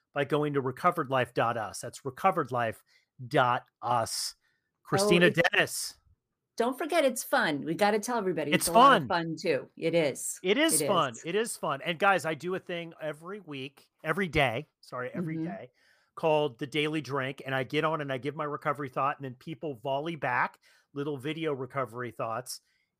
by going to RecoveredLife.us. That's RecoveredLife.us. Christina oh, Dennis, don't forget it's fun. We got to tell everybody it's, it's a fun. Lot of fun too. It is. It is it fun. Is. It is fun. And guys, I do a thing every week, every day. Sorry, every mm-hmm. day. Called the daily drink, and I get on and I give my recovery thought, and then people volley back little video recovery thoughts.